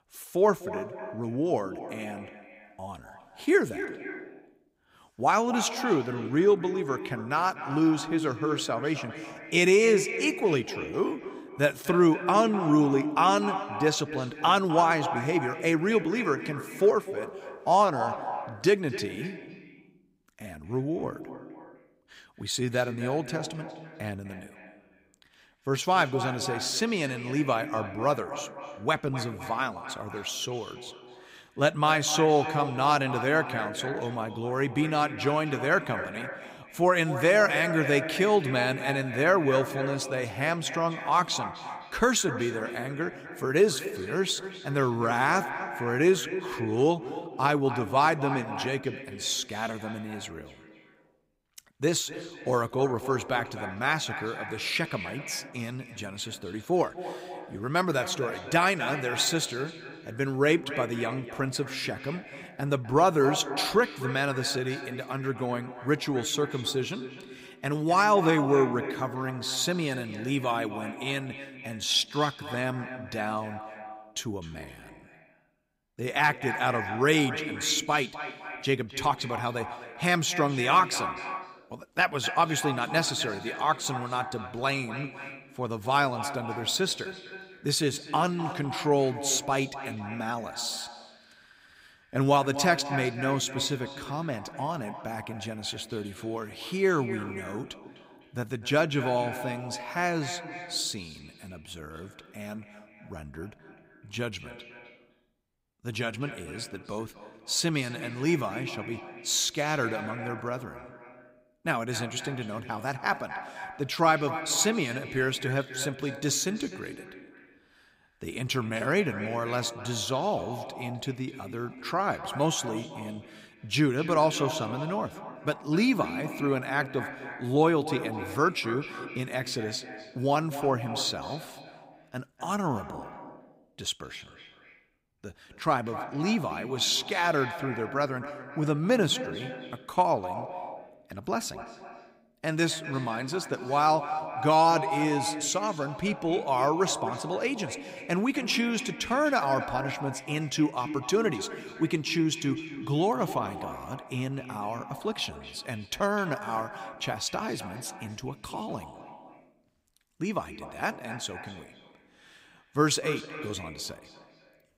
forfeited reward and honor. Hear that? While it is true that a real believer cannot lose his or her salvation, it is equally true that through unruly, undisciplined, unwise behavior, a real believer can forfeit honor, dignity, and reward. We see that in the Old Testament and in the New. Verse 5 goes on to say Simeon and Levi are brothers, weapons of violence are their swords. Let my soul come not into their counsel, O my glory, be not joined to their company. For in their anger they killed men, and in their willfulness they hamstrung oxen. Cursed be their anger, for it is fierce, and their wrath, for it is cruel. I will divide them in Jacob and scatter them in Israel. This oracle refers back to the massacre of the Shechemites in Genesis 34. You remember that story. Dinah, their sister, had been raped by the young prince of Shechem, and the brothers tricked the men of the city into undergoing ritual circumcision. And while they were recovering, Simeon and Levi went in and struck them down to a man. They acted out of rage and spite. Jacob talks about how they hamstrung the oxen. Well, that was obviously not necessary. The oxen were not to blame for the violence done to their sister. This is uncontrolled spite and malice. And while the text made no specific comment on it back in Genesis 34, here we note that the judge of all things has seen and observed and rendered judgment. The judgment is that both Simeon and Levi shall be scattered among their brethren. Now, it is interesting to note how that happened. The tribe of Simeon appears to have simply disintegrated. They intermarried and more or less dissolved into the other tribes, mostly in Judah, but also some in the north. But Levi, through an act of loyalty and virtue in Exodus, won for himself an honorable dispersion. The tribe of Levi was scattered through their brethren with a ministry, a calling, and a blessing. And this reminds us that while God is sovereign, people are responsible agents. And we can choose to turn our punishments into opportunities. We can choose to glorify God in our afflictions and turn our chastisements into a calling. Levi did that, and so can we. Verse 8 goes on to say.